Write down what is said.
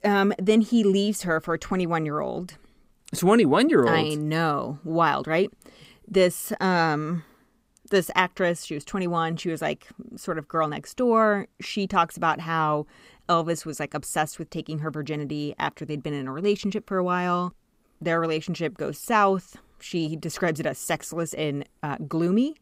um then he leaves her for a twenty-one year old. Twenty-one year old? I know. Wild, right? This um this actress, she was twenty-one, she was like sort of girl next door. She talks about how Elvis was like obsessed with taking her virginity after they'd been in a relationship for a while. Their relationship goes south. She describes it as sexless and uh, gloomy